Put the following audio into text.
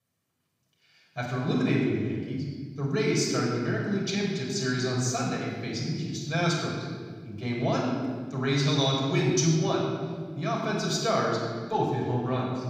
After eliminating the Yankees, the Rays started the American League Championship Series on Sunday facing the Houston Astros. In Game One, the Rays held on to win 2-1. The offensive stars both hit home runs.